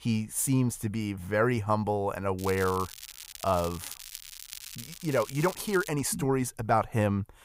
he seems to be very humble and aware of. You know, you don't hear any stories about him